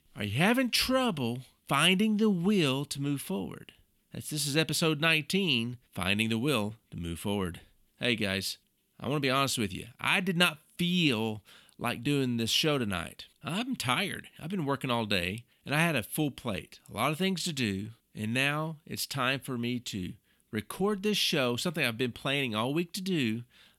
you having trouble finding the will to move forward that's this is episode 19 finding the will to move forward hey guys I want to be honest with you I did not feel like doing this show tonight I'm tired I've been working all day and I had a full plate a lot of things to do and now it's time for me to Record this show, something I've been planning all week to do.